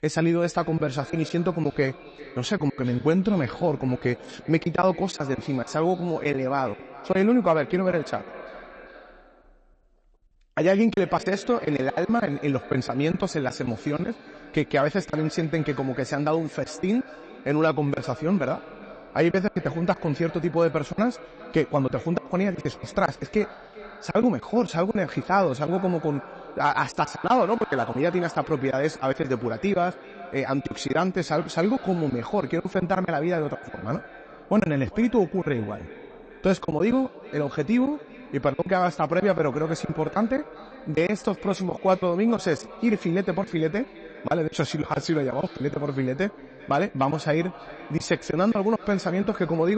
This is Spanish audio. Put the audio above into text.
He salido de esta conversación y siento como que, no sé, como que me encuentro mejor, como que me he quitado cosas de encima. Es algo como elevado. Soy el único, a ver, quiero ver el chat. ¿Hay alguien que le pase esto en el alma, en, en los pensamientos, en las emociones, que, que a veces también sienten que como que se han dado un festín? en una conversación, ¿verdad? Hay veces que te juntas con cierto tipo de personas que cuando te juntas con ellas dices, ostras, es que salgo mejor, salgo energizado, salgo como con... A- hasta sanado, ¿no? Porque la comida tiene estas propiedades a veces depurativas, eh, antioxidantes, salgo como mejor, quiero enfrentarme a la vida de otra forma, ¿no? Bueno, en el espíritu ocurre igual. Entonces, como digo, el objetivo, y perdón que haga esta previa, pero creo que es importante, de estos próximos cuatro domingos es ir filete por filete, ¿vale? De hecho, así lo, así lo he llamado, filete por filete. ¿Vale? Vamos a ir diseccionando algunos pensamientos que, como